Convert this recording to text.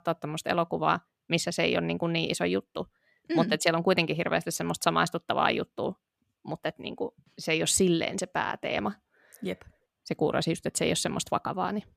tämmöistä elokuvaa, missä se ei ole niin, kuin, niin iso juttu. Mm. Mutta että siellä on kuitenkin hirveästi sellaista samaistuttavaa juttua, mutta että niin kuin, se ei ole silleen se pääteema. Jep. Se kuuroisi siis, että se ei ole semmoista vakavaa,